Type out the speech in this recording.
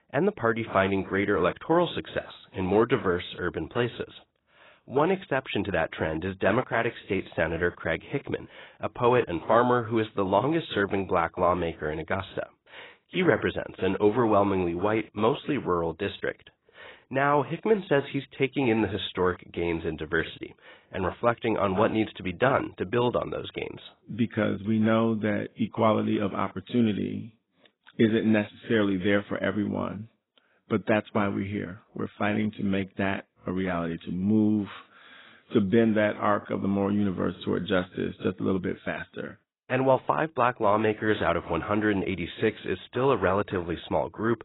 and the party finding greater electoral success in more diverse urban places. One exception to that trend is Democratic State Senator Craig Hickman, a poet and farmer who is the longest serving black lawmaker in Augusta. He represents an overwhelmingly white, mostly rural district. Now, Hickman says he's taking in the historic gains in diversity and reflecting on what needs to be done to build on those gains. Because we know that equality of opportunity isn't necessarily there for everyone, but that's why we're here. We're fighting to make that a reality, to move, to bend that arc of the moral universe toward justice just a little bit faster. And while five black lawmakers out of 186 is still a relatively small group,